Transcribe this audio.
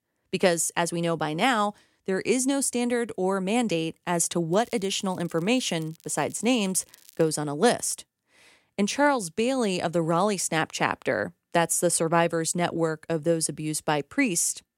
because as we know by now there is no standard or mandate as to what additional information besides names goes on a list and charles bailey of the raleigh snap chapter that's the survivors network of those abused by priests